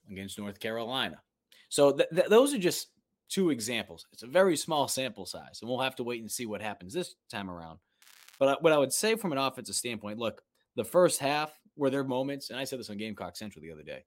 against North Carolina. So th- th- those are just two examples. It's a very small sample size, and we'll have to wait and see what happens this time around. But I, what I would say from an offensive standpoint, look, the first half were their moments, and I said this on Gamecock Central the other day,